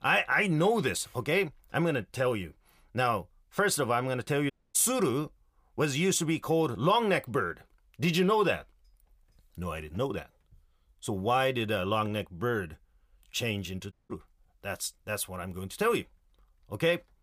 I I know this, okay? I'm going to tell you. Now, first of all, I'm going to tell you tsuru was used to be called long-neck bird. Did you know that? No, I didn't know that. So, why did a long-neck bird change into tsuru? That's that's what I'm going to tell you. Okay?